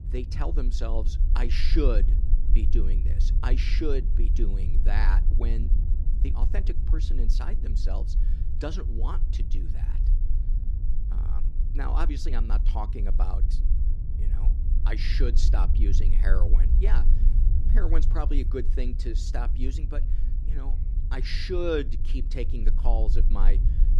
they tell themselves i should be doing this i should be doing that when the authentic person inside themselves doesn't want to do that um, now obviously i'm not talking about you know i should stop using heroin yeah heroin's probably a good thing to stop using but you know i should keep taking the calls of my